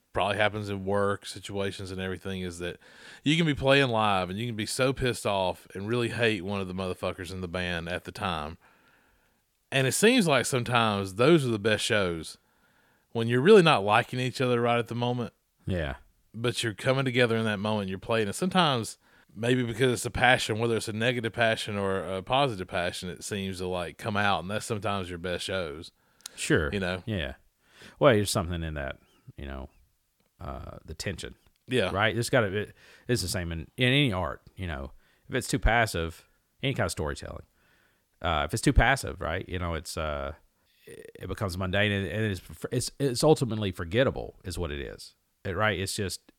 probably happens in work situations and everything, is that you can be playing live and you can be so pissed off and really hate one of the motherfuckers in the band at the time and it seems like sometimes those are the best shows when you're really not liking each other right at the moment yeah but you're coming together in that moment and you're playing and sometimes maybe because it's a passion whether it's a negative passion or a positive passion it seems to like come out and that's sometimes your best shows sure you know yeah well there's something in that you know uh the tension yeah right it's got bit it's the same in in any art you know if it's too passive any kind of storytelling uh, if it's too passive, right? You know, it's uh it becomes mundane and, and it's it's it's ultimately forgettable, is what it is, it, right? It's just